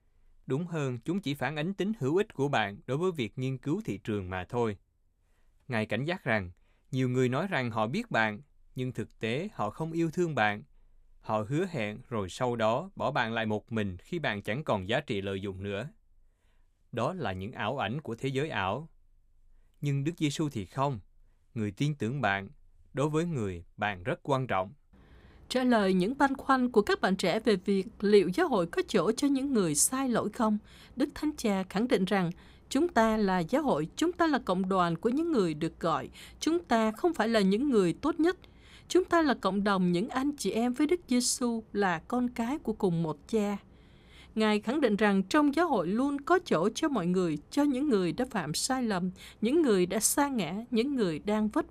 Đúng hơn, chúng chỉ phản ánh tính hữu ích của bạn đối với việc nghiên cứu thị trường mà thôi. Ngài cảnh giác rằng, nhiều người nói rằng họ biết bạn, nhưng thực tế họ không yêu thương bạn. Họ hứa hẹn rồi sau đó bỏ bạn lại một mình khi bạn chẳng còn giá trị lợi dụng nữa. Đó là những ảo ảnh của thế giới ảo. Nhưng Đức Giêsu thì không. Người tin tưởng bạn, đối với người, bạn rất quan trọng. Trả lời những băn khoăn của các bạn trẻ về việc liệu giáo hội có chỗ cho những người sai lỗi không, Đức Thánh Cha khẳng định rằng Chúng ta là giáo hội, chúng ta là cộng đoàn của những người được gọi. Chúng ta không phải là những người tốt nhất. Chúng ta là cộng đồng những anh chị em với Đức Giêsu là con cái của cùng một cha. Ngài khẳng định rằng trong giáo hội luôn có chỗ cho mọi người, cho những người đã phạm sai lầm, những người đã xa ngã, những người đang vất